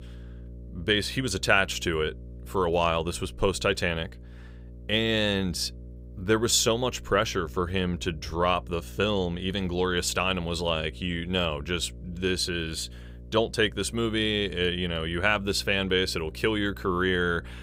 based, He was attached to it for a while. this was post-titanic. and there was so much pressure for him to drop the film. even gloria steinem was like, you know, just this is, don't take this movie. It, you know, you have this fan base. it'll kill your career.